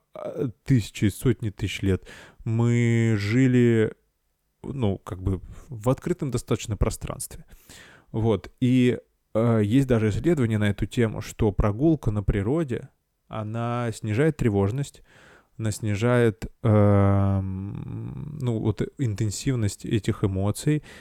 тысячи сотни тысяч лет мы жили, ну как бы в открытом достаточно пространстве, вот. И э, есть даже исследование на эту тему, что прогулка на природе она снижает тревожность, она снижает, э, ну вот интенсивность этих эмоций,